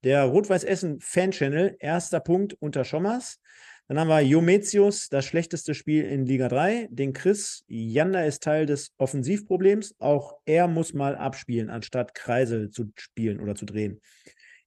Der Rot-Weiß Essen Fanchannel, erster Punkt unter Schommers. Dann haben wir Jometius, das schlechteste Spiel in Liga 3. Den Chris. Janda ist Teil des Offensivproblems. Auch er muss mal abspielen, anstatt Kreisel zu spielen oder zu drehen.